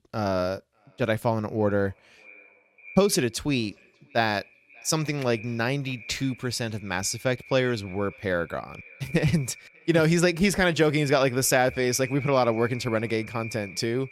uh, Jedi Fallen Order, posted a tweet that something like 92% of Mass Effect players were Paragon. And, you know, he's like, he's kind of joking. He's got like the sad face. Like, we put a lot of work into Renegade content too.